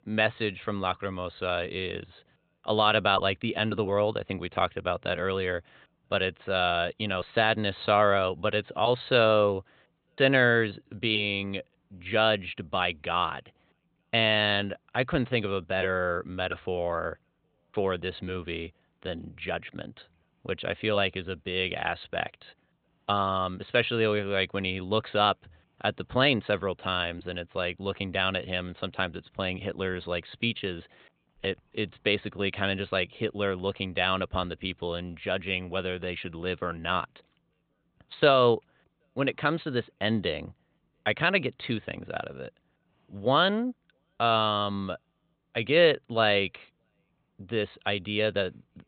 message from Lacrimosa is a lot about like the end of the world. I think we talked about that earlier. But it's, uh, you know, sadness, sorrow, but it's also sinners being judged by god and i couldn't think of a better metaphor for this movie than judgment which i feel like is a big aspect um, especially like when he looks up at the plane several times and it's like looking down at him and sometimes it's playing hitler's like speeches it, it's basically kind of just like hitler looking down upon the people and judging whether they should live or not so when it comes to this ending I kind of get two things out of it. One, um, I get like this idea that